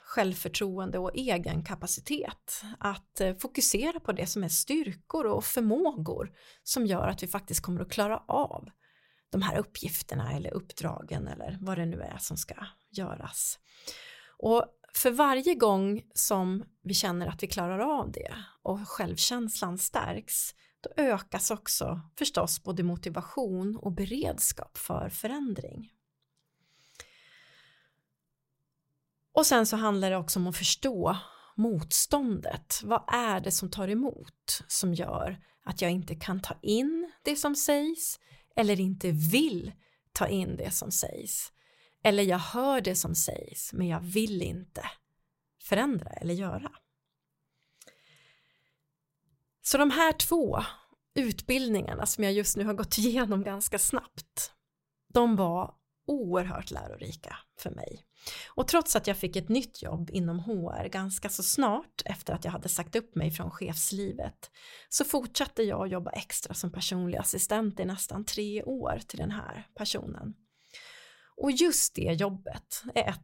självförtroende och egen kapacitet. Att fokusera på det som är styrkor och förmågor som gör att vi faktiskt kommer att klara av de här uppgifterna eller uppdragen eller vad det nu är som ska göras. Och- för varje gång som vi känner att vi klarar av det och självkänslan stärks, då ökas också förstås både motivation och beredskap för förändring. Och sen så handlar det också om att förstå motståndet. Vad är det som tar emot som gör att jag inte kan ta in det som sägs eller inte vill ta in det som sägs? Eller jag hör det som sägs men jag vill inte förändra eller göra. Så de här två utbildningarna som jag just nu har gått igenom ganska snabbt. De var oerhört lärorika för mig. Och trots att jag fick ett nytt jobb inom HR ganska så snart efter att jag hade sagt upp mig från chefslivet. Så fortsatte jag att jobba extra som personlig assistent i nästan tre år till den här personen. Och just det jobbet är